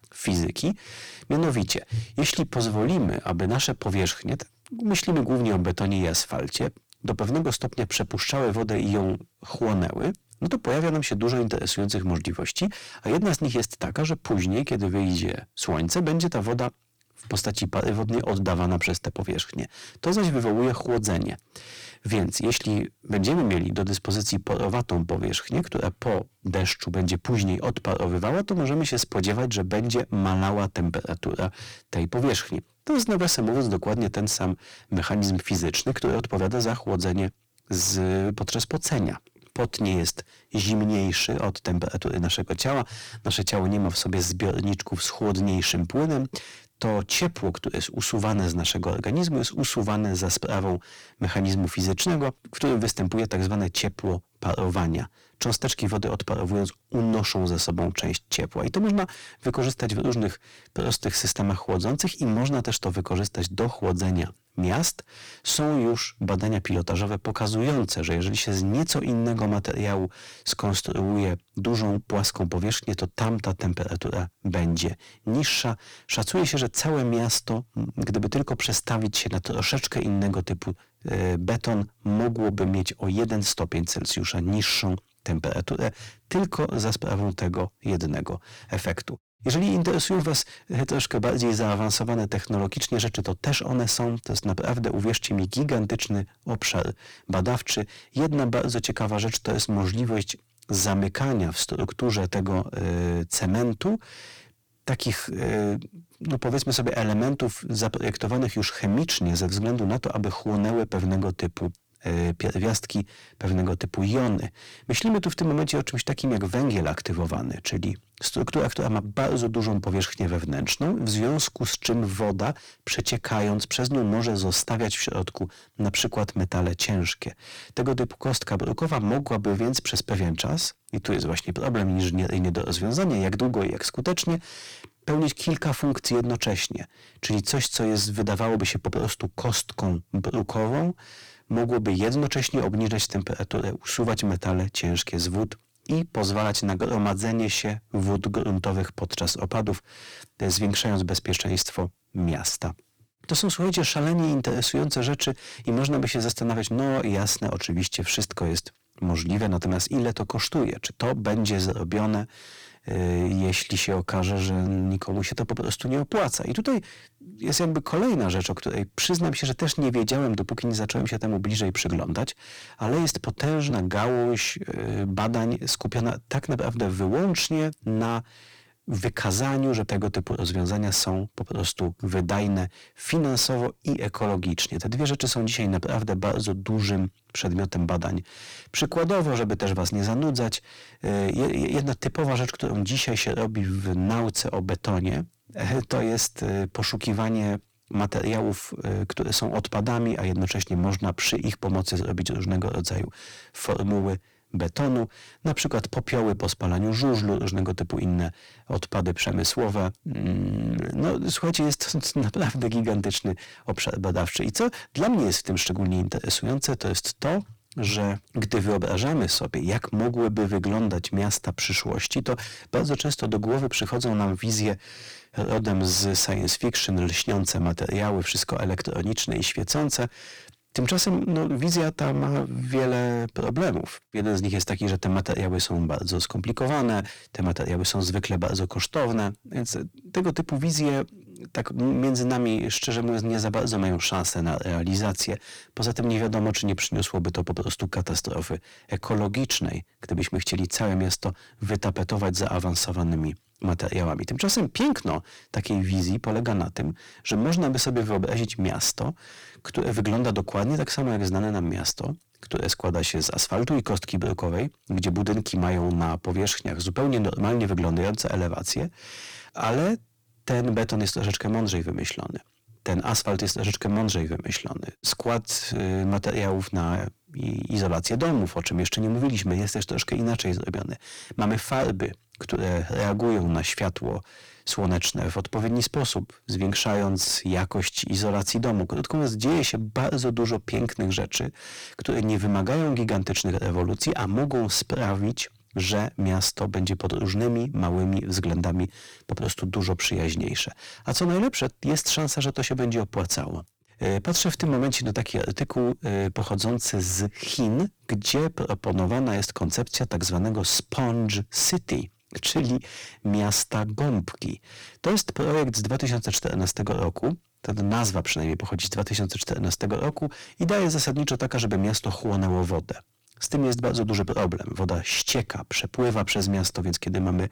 fizyki. Mianowicie, jeśli pozwolimy, aby nasze powierzchnie, myślimy głównie o betonie i asfalcie, do pewnego stopnia przepuszczały wodę i ją chłonęły no to pojawia nam się dużo interesujących możliwości, a jedna z nich jest taka, że później, kiedy wyjdzie słońce, będzie ta woda w postaci pary wodnej oddawana przez te powierzchnie. To zaś wywołuje chłodzenie. Więc jeśli będziemy mieli do dyspozycji porowatą powierzchnię, która po deszczu będzie później odparowywała, to możemy się spodziewać, że będzie malała temperatura tej powierzchni. To jest, nawiasem mówiąc, dokładnie ten sam mechanizm fizyczny, który odpowiada za chłodzenie z, podczas pocenia. Pot nie jest zimniejszy od temperatury naszego ciała, nasze ciało nie ma w sobie zbiorniczków z chłodniejszym płynem. To ciepło, które jest usuwane z naszego organizmu, jest usuwane za sprawą mechanizmu fizycznego, w którym występuje tak zwane ciepło. Parowania. Cząsteczki wody odparowując unoszą ze sobą część ciepła. I to można wykorzystać w różnych prostych systemach chłodzących i można też to wykorzystać do chłodzenia miast. Są już badania pilotażowe pokazujące, że jeżeli się z nieco innego materiału skonstruuje dużą, płaską powierzchnię, to tamta temperatura będzie niższa. Szacuje się, że całe miasto, gdyby tylko przestawić się na troszeczkę innego typu Beton mogłoby mieć o 1 stopień Celsjusza niższą temperaturę tylko za sprawą tego jednego efektu. Jeżeli interesują Was troszkę bardziej zaawansowane technologicznie rzeczy to też one są, to jest naprawdę uwierzcie mi gigantyczny obszar badawczy. Jedna bardzo ciekawa rzecz to jest możliwość zamykania w strukturze tego y, cementu. Takich y, no powiedzmy sobie, elementów zaprojektowanych już chemicznie ze względu na to, aby chłonęły pewnego typu pierwiastki, pewnego typu jony. Myślimy tu w tym momencie o czymś takim jak węgiel aktywowany, czyli struktura, która ma bardzo dużą powierzchnię wewnętrzną, w związku z czym woda przeciekając, przez nią może zostawiać w środku na przykład metale ciężkie. Tego typu kostka brukowa mogłaby więc przez pewien czas, i tu jest właśnie problem inżynieryjny do rozwiązania, jak długo i jak skutecznie pełnić kilka funkcji jednocześnie, czyli coś, co jest wydawałoby się po prostu kostką brukową, mogłoby jednocześnie obniżać temperaturę, usuwać metale ciężkie z wód i pozwalać na gromadzenie się wód gruntowych podczas opadów, zwiększając bezpieczeństwo miasta. To są, słuchajcie, szalenie interesujące rzeczy i można by się zastanawiać, no jasne, oczywiście wszystko jest możliwe, natomiast ile to kosztuje, czy to będzie zrobione? Jeśli się okaże, że nikomu się to po prostu nie opłaca. I tutaj jest jakby kolejna rzecz, o której przyznam się, że też nie wiedziałem, dopóki nie zacząłem się temu bliżej przyglądać, ale jest potężna gałąź badań skupiona tak naprawdę wyłącznie na. W wykazaniu, że tego typu rozwiązania są po prostu wydajne finansowo i ekologicznie. Te dwie rzeczy są dzisiaj naprawdę bardzo dużym przedmiotem badań. Przykładowo, żeby też was nie zanudzać, jedna typowa rzecz, którą dzisiaj się robi w nauce o betonie, to jest poszukiwanie materiałów, które są odpadami, a jednocześnie można przy ich pomocy zrobić różnego rodzaju formuły. Betonu, na przykład popioły po spalaniu żużlu, różnego typu inne odpady przemysłowe. No, słuchajcie, jest to naprawdę gigantyczny obszar badawczy. I co dla mnie jest w tym szczególnie interesujące, to jest to, że gdy wyobrażamy sobie, jak mogłyby wyglądać miasta przyszłości, to bardzo często do głowy przychodzą nam wizje rodem z science fiction, lśniące materiały, wszystko elektroniczne i świecące. Tymczasem no, wizja ta ma wiele problemów. Jeden z nich jest taki, że te materiały są bardzo skomplikowane, te materiały są zwykle bardzo kosztowne, więc tego typu wizje, tak między nami szczerze mówiąc, nie za bardzo mają szansę na realizację. Poza tym nie wiadomo, czy nie przyniosłoby to po prostu katastrofy ekologicznej, gdybyśmy chcieli całe miasto wytapetować zaawansowanymi materiałami. Tymczasem piękno takiej wizji polega na tym, że można by sobie wyobrazić miasto, które wygląda dokładnie tak samo jak znane nam miasto, które składa się z asfaltu i kostki brukowej, gdzie budynki mają na powierzchniach zupełnie normalnie wyglądające elewacje, ale ten beton jest troszeczkę mądrzej wymyślony. Ten asfalt jest troszeczkę mądrzej wymyślony. Skład y, materiałów na i, izolację domów, o czym jeszcze nie mówiliśmy, jest też troszkę inaczej zrobiony. Mamy farby. Które reagują na światło słoneczne w odpowiedni sposób, zwiększając jakość izolacji domu. Krótko mówiąc, dzieje się bardzo dużo pięknych rzeczy, które nie wymagają gigantycznych rewolucji, a mogą sprawić, że miasto będzie pod różnymi małymi względami po prostu dużo przyjaźniejsze. A co najlepsze, jest szansa, że to się będzie opłacało. Patrzę w tym momencie na taki artykuł pochodzący z Chin, gdzie proponowana jest koncepcja tzw. Sponge City czyli miasta gąbki to jest projekt z 2014 roku ta nazwa przynajmniej pochodzi z 2014 roku i daje zasadniczo taka żeby miasto chłonęło wodę z tym jest bardzo duży problem. Woda ścieka, przepływa przez miasto, więc kiedy mamy